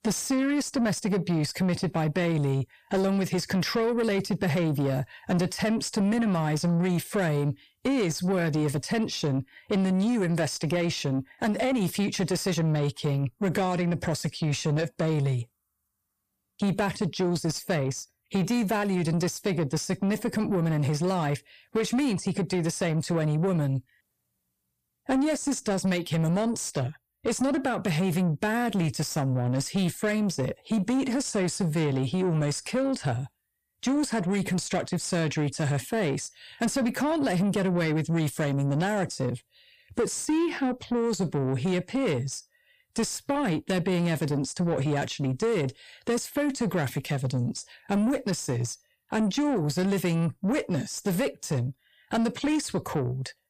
The serious domestic abuse committed by Bailey, along with his control-related behavior and attempts to minimize and reframe is worthy of attention in the new investigation and any future decision-making regarding the prosecution of Bailey. He battered Jules's face. He devalued and disfigured the significant woman in his life, which means he could do the same to any woman. And yes, this does make him a monster. It's not about behaving badly to someone as he frames it. He beat her so severely, he almost killed her. Jules had reconstructive surgery to her face, and so we can't let him get away with reframing the narrative. But see how plausible he appears. Despite there being evidence to what he actually did, there's photographic evidence and witnesses, and Jules, a living witness, the victim, and the police were called,